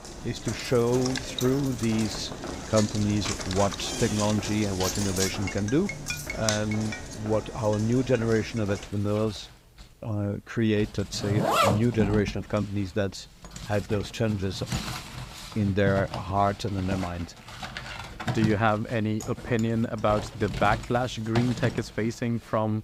is to show through these companies what technology and what innovation can do and what our new generation of entrepreneurs uh, create, let's say, a new generation of companies that have those challenges in their heart and in their mind. Do you have any opinion about the backlash green tech is facing from